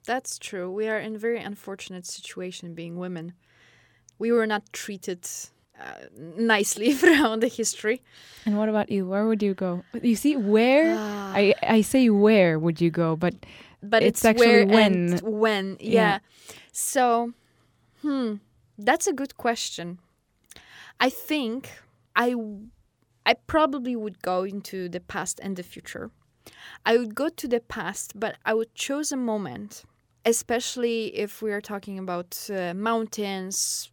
that's true. We are in a very unfortunate situation being women. We were not treated. Uh, nicely around the history and what about you where would you go you see where uh, i i say where would you go but but it's, it's actually where when and when yeah. yeah so hmm that's a good question i think i i probably would go into the past and the future i would go to the past but i would choose a moment especially if we are talking about uh, mountains